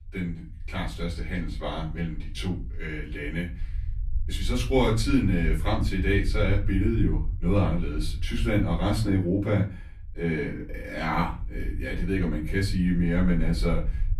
den klart største handelsvare mellem de to øh, lande. Hvis vi så skruer tiden øh, frem til i dag, så er billedet jo noget anderledes. Tyskland og resten af Europa øh, er... Øh, ja, det ved jeg ikke, om man kan sige mere, men altså...